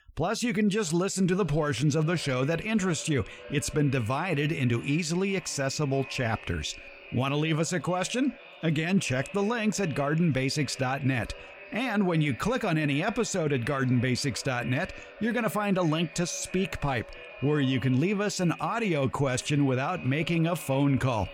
Plus, you can just listen to the portions of the show that interest you. It's been divided into easily accessible chapters. Want to leave us a question? Again, check the links at gardenbasics.net. And when you click on any episode at gardenbasics.net, you're gonna find a link to SpeakPipe, where you can leave us an audio question without making a phone call.